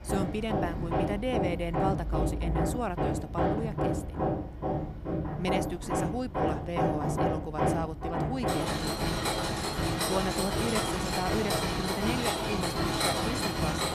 Se on pidempään kuin mitä DVDn valtakausi ennen suoratoista palveluja kesti. Menestyksensä huipulla VHS-elokuvat saavuttivat huikeita myyntilukuja. Vuonna 1994 ilmestynyttä